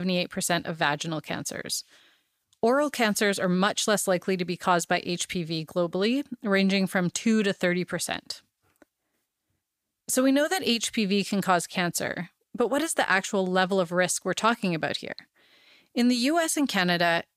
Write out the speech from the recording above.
78% of vaginal cancers. Oral cancers are much less likely to be caused by HPV globally, ranging from 2 to 30%. So, we know that HPV can cause cancer, but what is the actual level of risk we're talking about here? In the US and Canada,